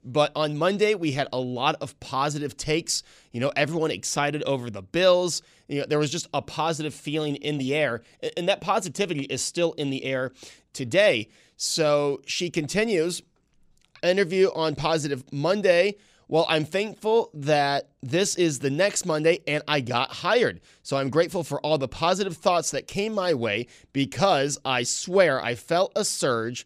But on Monday, we had a lot of positive takes. You know, everyone excited over the bills. You know, there was just a positive feeling in the air. And that positivity is still in the air today. So she continues interview on positive Monday. Well, I'm thankful that this is the next Monday and I got hired. So I'm grateful for all the positive thoughts that came my way because I swear I felt a surge,